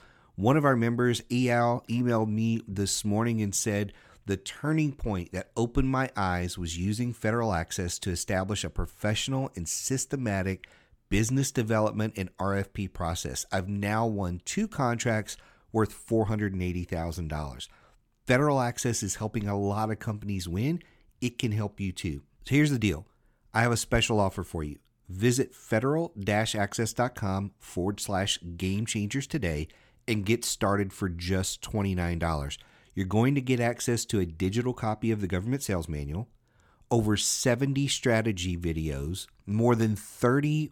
One of our members EL emailed me this morning and said, "The turning point that opened my eyes was using Federal Access to establish a professional and systematic business development and RFP process. I've now won two contracts worth $480,000. Federal Access is helping a lot of companies win. It can help you too." So here's the deal. I have a special offer for you. Visit federal access.com forward slash game changers today and get started for just $29. You're going to get access to a digital copy of the government sales manual, over 70 strategy videos, more than 30